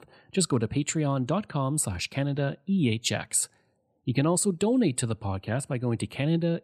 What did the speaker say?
Just go to patreoncom EHX. You can also donate to the podcast by going to